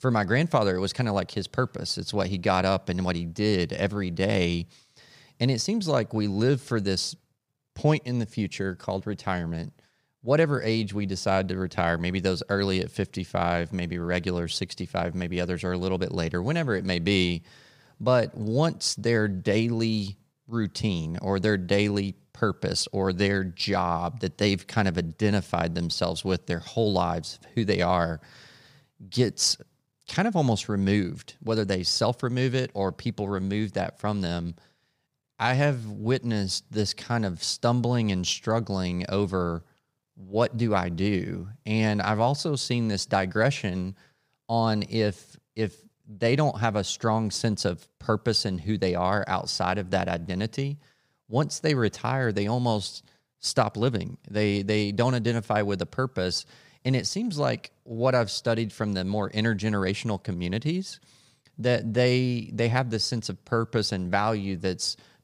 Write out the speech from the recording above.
for my grandfather, it was kind of like his purpose. It's what he got up and what he did every day. And it seems like we live for this point in the future called retirement, whatever age we decide to retire, maybe those early at 55, maybe regular 65, maybe others are a little bit later, whenever it may be. But once their daily Routine or their daily purpose or their job that they've kind of identified themselves with their whole lives, who they are, gets kind of almost removed, whether they self remove it or people remove that from them. I have witnessed this kind of stumbling and struggling over what do I do? And I've also seen this digression on if, if they don't have a strong sense of purpose and who they are outside of that identity once they retire they almost stop living they they don't identify with a purpose and it seems like what i've studied from the more intergenerational communities that they they have this sense of purpose and value that's